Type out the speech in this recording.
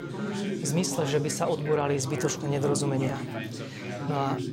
v zmysle, že by sa odbúrali zbytočné nedorozumenia. No a